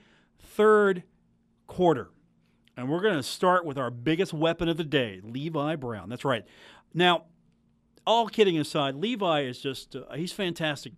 third quarter. And we're going to start with our biggest weapon of the day, Levi Brown. That's right. Now, all kidding aside, Levi is just uh, he's fantastic